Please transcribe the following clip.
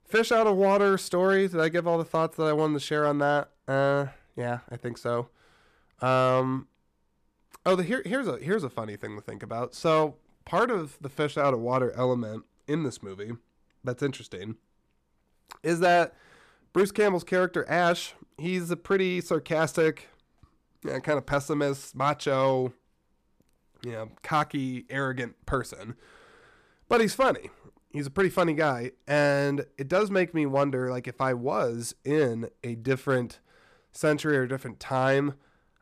fish out of water stories Did I give all the thoughts that I wanted to share on that? Uh, yeah. I think so. Um. Oh, the, here, here's a here's a funny thing to think about. So part of the fish out of water element in this movie that's interesting is that Bruce Campbell's character Ash, he's a pretty sarcastic, yeah, kind of pessimist, macho, you know, cocky, arrogant person. But he's funny. He's a pretty funny guy and it does make me wonder like if I was in a different century or a different time,